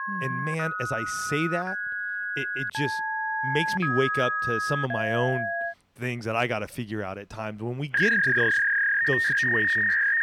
And man, as I say that, it, it just makes me wake up to some of my own things that i gotta figure out at times when we get into those, those situations.